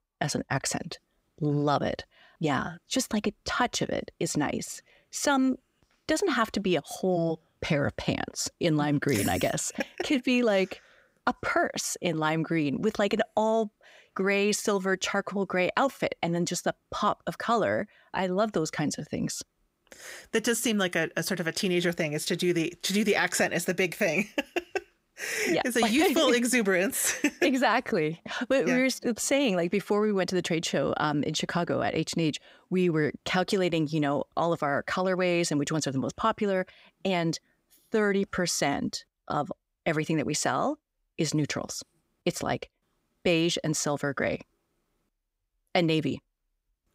as an accent love it yeah, just like a touch of it is nice. Some doesn't have to be a whole pair of pants in lime green. I guess could be like a purse in lime green with like an all gray, silver, charcoal gray outfit, and then just a pop of color. I love those kinds of things. That does seem like a, a sort of a teenager thing is to do the to do the accent is the big thing. Yeah. It's a youthful exuberance, exactly. But yeah. we were saying, like, before we went to the trade show um, in Chicago at H and H, we were calculating, you know, all of our colorways and which ones are the most popular. And thirty percent of everything that we sell is neutrals. It's like beige and silver gray and navy.